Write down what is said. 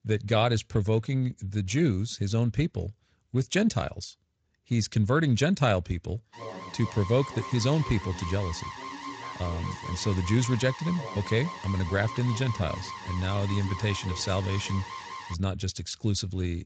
that god is provoking the jews his own people with gentiles he's converting gentile people to provoke the, his own people to jealousy um, and so the jews rejected him okay i'm going to graft in the gentiles and now the invitation of salvation is not just exclusively